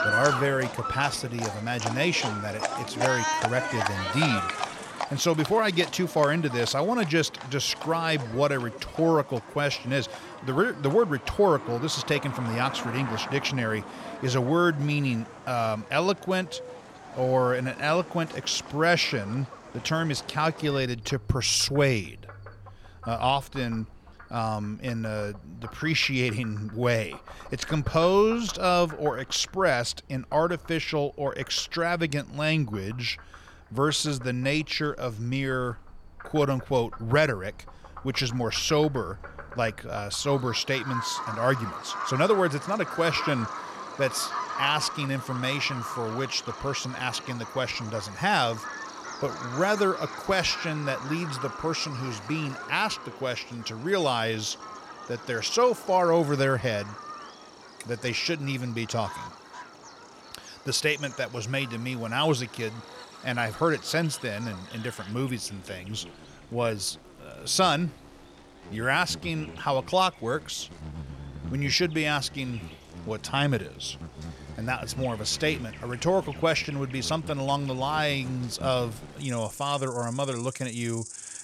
but our very capacity of imagination that it, it's very corrective indeed. And so, before I get too far into this, I want to just describe what a rhetorical question is. The, the word rhetorical, this is taken from the Oxford English Dictionary, is a word meaning um, eloquent or in an eloquent expression. The term is calculated to persuade, uh, often. Um, in a depreciating way, it's composed of or expressed in artificial or extravagant language versus the nature of mere quote unquote rhetoric, which is more sober, like uh, sober statements and arguments. So, in other words, it's not a question that's asking information for which the person asking the question doesn't have. But rather a question that leads the person who's being asked the question to realize that they're so far over their head that they shouldn't even be talking. The statement that was made to me when I was a kid, and I've heard it since then in, in different movies and things, was Son, you're asking how a clock works when you should be asking what time it is and that's more of a statement a rhetorical question would be something along the lines of you know a father or a mother looking at you